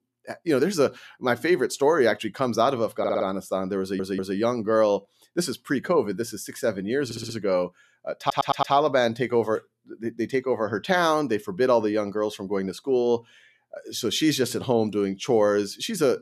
you know there's a my favorite story actually comes out of afghanistan there was a young girl this is pre covid this is 6 7 years ago uh, Taliban take over, they, they take over her town. They forbid all the young girls from going to school. Uh, so she's just at home doing chores. She's a,